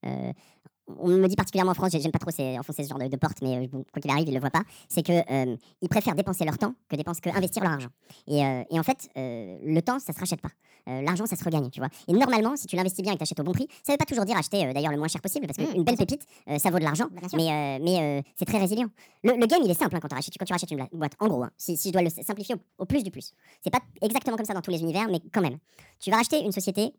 on me dit particulièrement en France, j'aime pas trop ces, enfoncer ce genre de, de porte, mais euh, quoi qu'il arrive, ils le voient pas. C'est que euh, ils préfèrent dépenser leur temps que dépenser que investir leur argent. Et, euh, et en fait, euh, le temps, ça ne se rachète pas. Euh, l'argent, ça se regagne, tu vois. Et ouais. normalement, si tu l'investis bien et que tu achètes au bon prix, ça veut pas toujours dire acheter euh, d'ailleurs le moins cher possible, parce que mmh, une belle pépite, euh, ça vaut de l'argent, bah, bien sûr. mais, euh, mais euh, c'est très résilient. Le, le game, il est simple, hein, quand, rach- tu, quand tu rachètes une, bla- une boîte, en gros, hein, si, si je dois le simplifier au, au plus du plus. Ce n'est pas exactement comme ça dans tous les univers, mais quand même. Tu vas racheter une société